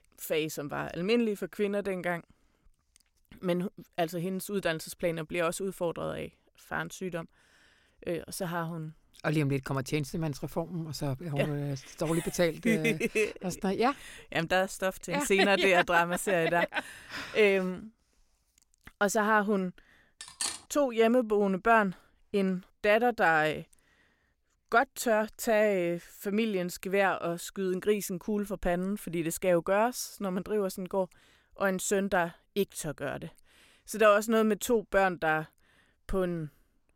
fag, som var almindelige for kvinder dengang. Men altså hendes uddannelsesplaner bliver også udfordret af farens sygdom. Øh, og så har hun... Og lige om lidt kommer tjenestemandsreformen, og så er hun ja. dårligt betalt. Øh, ja. Jamen, der er stof til en senere det der ja. dramaserie der. Øh, og så har hun to hjemmeboende børn. En datter, der godt tør tage familiens gevær og skyde en gris en kugle for panden, fordi det skal jo gøres, når man driver sådan en gård, og en søn, der ikke tør gøre det. Så der er også noget med to børn, der på en